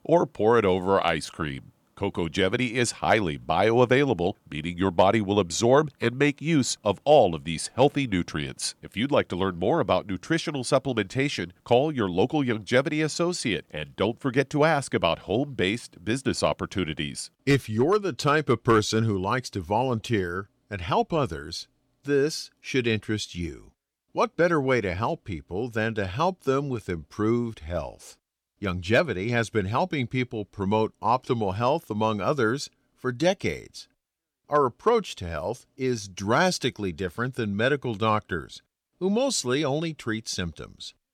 or pour it over ice cream. Cocogevity is highly bioavailable, meaning your body will absorb and make use of all of these healthy nutrients. If you'd like to learn more about nutritional supplementation, call your local longevity associate and don't forget to ask about home based business opportunities. If you're the type of person who likes to volunteer and help others, this should interest you. What better way to help people than to help them with improved health? Longevity has been helping people promote optimal health, among others, for decades. Our approach to health is drastically different than medical doctors, who mostly only treat symptoms.